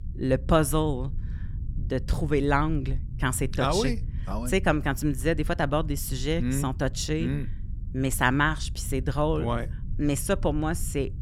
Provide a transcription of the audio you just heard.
le puzzle de trouver l'angle quand c'est touché. Ah oui? Ah oui? Tu sais comme quand tu me disais des fois tu abordes des sujets qui mmh. sont touchés mmh. mais ça marche puis c'est drôle. Ouais. Mais ça pour moi c'est